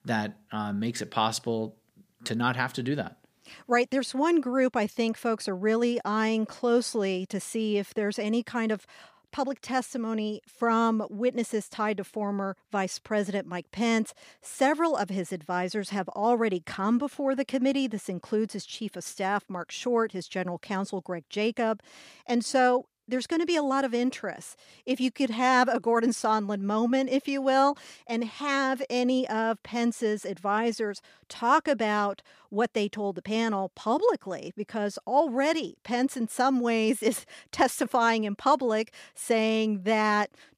that uh, makes it possible to not have to do that. Right, there's one group I think folks are really eyeing closely to see if there's any kind of public testimony from witnesses tied to former Vice President Mike Pence. Several of his advisors have already come before the committee. This includes his chief of staff, Mark Short, his general counsel, Greg Jacob. And so there's going to be a lot of interest. If you could have a Gordon Sondland moment, if you will, and have any of Pence's advisors talk about what they told the panel publicly, because already Pence in some ways is testifying in public, saying that